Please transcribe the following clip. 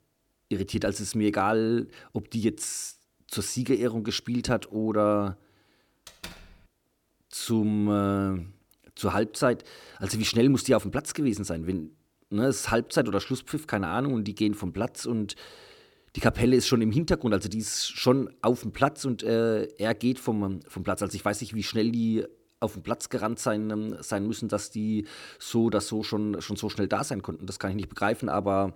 irritiert. Also es ist mir egal, ob die jetzt zur Siegerehrung gespielt hat oder zum, äh, zur Halbzeit. Also wie schnell muss die auf dem Platz gewesen sein? Wenn ne, es ist Halbzeit oder Schlusspfiff, keine Ahnung, und die gehen vom Platz und die Kapelle ist schon im Hintergrund, also die ist schon auf dem Platz und äh, er geht vom, vom Platz. Also ich weiß nicht, wie schnell die auf den Platz gerannt sein, sein müssen, dass die so, dass so schon, schon so schnell da sein konnten. Das kann ich nicht begreifen, aber